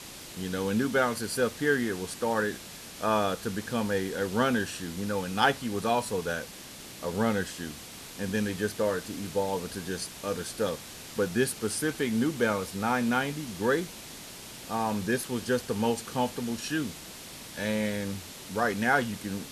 You know, and New Balance itself, period, was started uh to become a, a runner shoe. You know, and Nike was also that a runner shoe. And then they just started to evolve into just other stuff. But this specific New Balance 990, great. Um, this was just the most comfortable shoe. And right now you can